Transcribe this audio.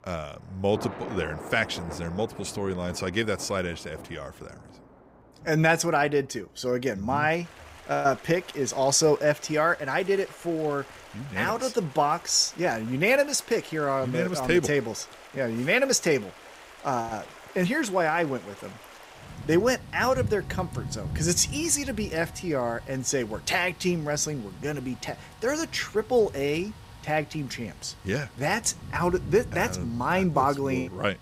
Uh multiple their infections, their in multiple storylines. So I gave that slide edge to FTR for that reason. And that's what I did too. So again, mm-hmm. my uh, pick is also FTR, and I did it for out-of-the-box. Yeah, unanimous pick here on, the, on table. the tables. Yeah, unanimous table. Uh, and here's why I went with them. They went out of their comfort zone because it's easy to be FTR and say we're tag team wrestling, we're gonna be tag. They're the triple A tag team champs yeah that's out of this that, that's mind boggling cool. right